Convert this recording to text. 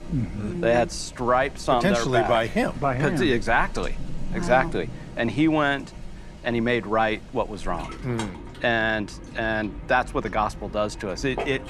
Mm-hmm. They had stripes on their back. Potentially by him. By him. Exactly. Wow. Exactly. And he went, and he made right what was wrong. Mm. And and that's what the gospel does to us. It, it